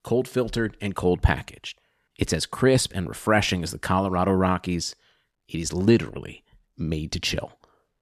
cold filtered, and cold packaged. It's as crisp and refreshing as the Colorado Rockies. It is literally made to chill.